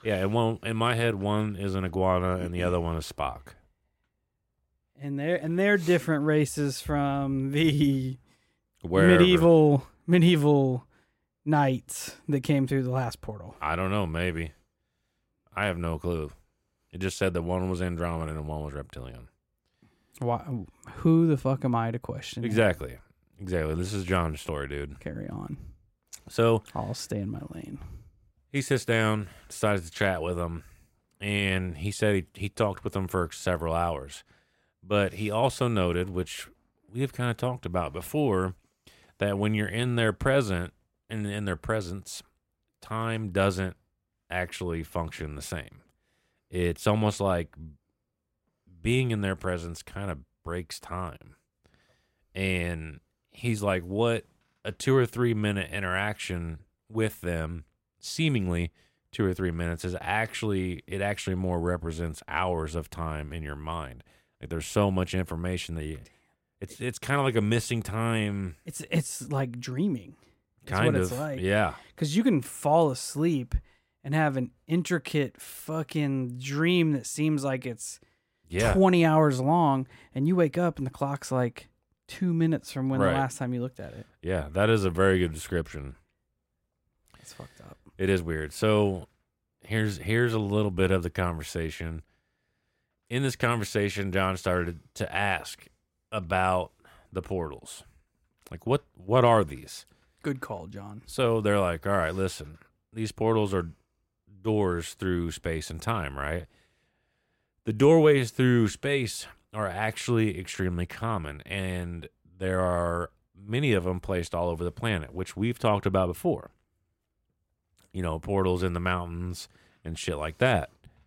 Yeah, it will in my head, one is an iguana and the other one is Spock. And they're and they're different races from the Wherever. medieval medieval knights that came through the last portal. I don't know, maybe. I have no clue. It just said that one was Andromeda and one was Reptilian. Why, who the fuck am I to question? Exactly. That? Exactly. This is John's story, dude. Carry on. So I'll stay in my lane. He sits down, decides to chat with him, and he said he, he talked with him for several hours. But he also noted, which we have kind of talked about before, that when you're in their present and in, in their presence, time doesn't actually function the same. It's almost like being in their presence kind of breaks time. And he's like, What? A two or three minute interaction with them, seemingly two or three minutes, is actually it actually more represents hours of time in your mind. Like there's so much information that you, it's it's kind of like a missing time. It's it's like dreaming, is kind what of. It's like. Yeah, because you can fall asleep and have an intricate fucking dream that seems like it's yeah. twenty hours long, and you wake up and the clock's like two minutes from when right. the last time you looked at it yeah that is a very good description it's fucked up it is weird so here's here's a little bit of the conversation in this conversation john started to ask about the portals like what what are these good call john so they're like all right listen these portals are doors through space and time right the doorways through space are actually extremely common, and there are many of them placed all over the planet, which we've talked about before. You know, portals in the mountains and shit like that.